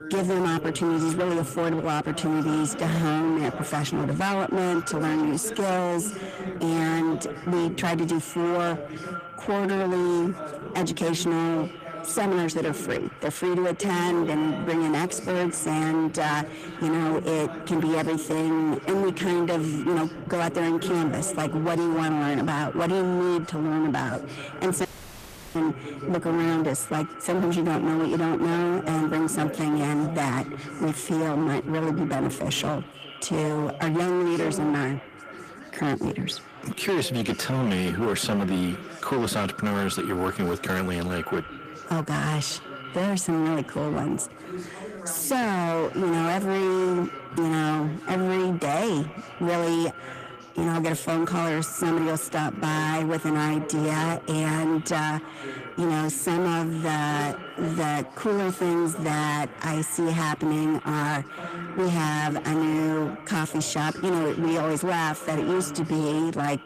give them opportunities really affordable opportunities to hone their professional development to learn new skills, and we tried to do four quarterly educational. Seminars that are free—they're free to attend, and we bring in experts. And uh, you know, it can be everything. And we kind of, you know, go out there and canvas. Like, what do you want to learn about? What do you need to learn about? And sometimes even look around us. Like, sometimes you don't know what you don't know, and bring something in that we feel might really be beneficial to our young leaders and our current leaders. I'm curious if you could tell me who are some of the coolest entrepreneurs that you're working with currently in Lakewood oh gosh there are some really cool ones so you know every you know every day really you know i'll get a phone call or somebody will stop by with an idea and uh, you know some of the the cooler things that i see happening are we have a new coffee shop you know we always laugh that it used to be